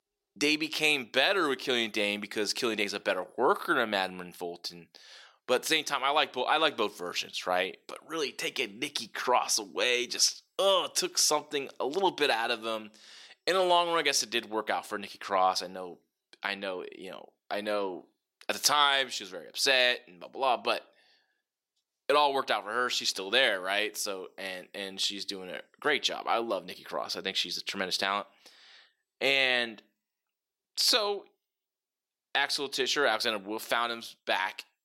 They became better with Killian Day because Killian Day is a better worker than Madman Fulton. But at the same time, I like both I like both versions, right? But really taking Nikki Cross away just oh took something a little bit out of them. In the long run, I guess it did work out for Nikki Cross. I know, I know, you know, I know. At the time, she was very upset and blah blah, blah, but it all worked out for her. She's still there, right? So, and and she's doing a great job. I love Nikki Cross. I think she's a tremendous talent. And so, Axel Tischer, Alexander Wolf, found him back